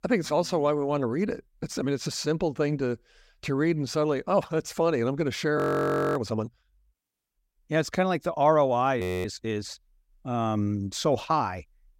I think it's also why we want to read it. It's I mean it's a simple thing to, to read, and suddenly oh that's funny, and I'm going to share it with someone. Yeah, it's kind of like the ROI is is um, so high